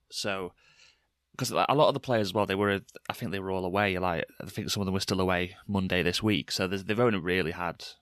so because a lot of the players well, they were I think they were all away. Like I think some of them were still away Monday this week. So they've only really had